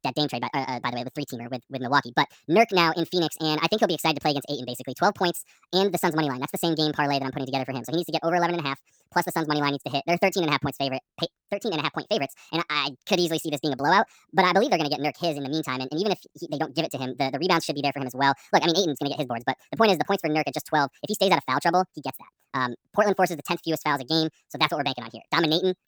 that Dame trade by uh, uh, by the way with three teamer with, with Milwaukee but Nurk now in Phoenix and I think he'll be excited to play against Aiton, basically 12 points and the Suns money line that's the same game parlay that I'm putting together for him so he needs to get over 11 and a half plus the Suns money line needs to hit they're 13 and a half points favorite 13 and a half point favorites, and I could easily see this being a blowout, but I believe they're going to get Nurk his in the meantime, and, and even if he, they don't give it to him, the, the rebounds should be there for him as well. Look, I mean, Aiton's going to get his boards, but the point is the points for Nurk at just 12, if he stays out of foul trouble, he gets that. Um, Portland forces the 10th fewest fouls a game, so that's what we're banking on here. Dominating